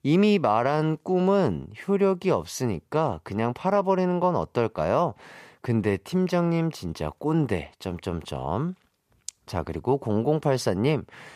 이미 말한 꿈은 효력이 없으니까 그냥 팔아버리는 건 어떨까요? 근데 팀장님 진짜 꼰대. 점점점. 자, 그리고 0084님,